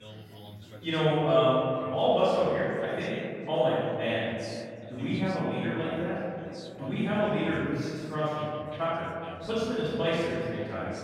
you know, um, all of us out here, I think, all went, man, do we have a leader like that? Do we have a leader who sits across from Tucker, puts him in his place like three times,